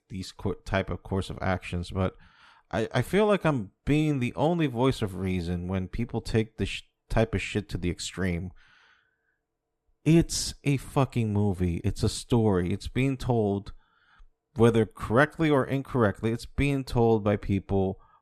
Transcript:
these type of course of actions, but I, I feel like I'm being the only voice of reason when people take this sh- type of shit to the extreme. It's a fucking movie, it's a story, it's being told, whether correctly or incorrectly, it's being told by people